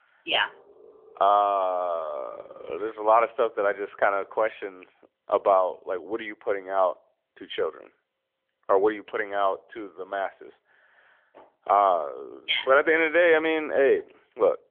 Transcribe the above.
yeah, uh, there's a lot of stuff that I just kind of questioned about like what are you putting out to children or what are you putting out to the masses uh yes. but at the end of the day, I mean, hey, look